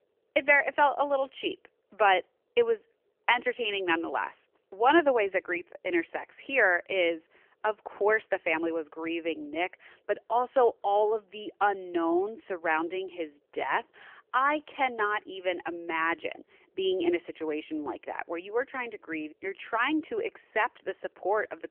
it, ver- it felt a little cheap, but it was entertaining nonetheless. One of the ways that grief intersects here is of course the family was grieving Nick, but also all of the unknown surrounding his death. I cannot even imagine being in a situation like that where you are trying to grieve, you're trying to accept the support of the